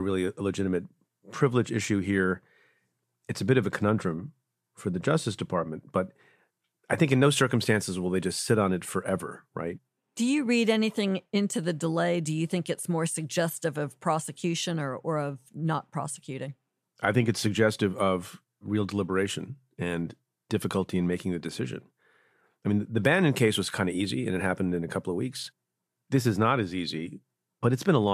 really a legitimate privilege issue here? It's a bit of a conundrum for the Justice Department, but I think in no circumstances will they just sit on it forever, right? Do you read anything into the delay? Do you think it's more suggestive of prosecution or, or of not prosecuting? I think it's suggestive of real deliberation and difficulty in making the decision i mean, the bannon case was kind of easy, and it happened in a couple of weeks. this is not as easy, but it's been a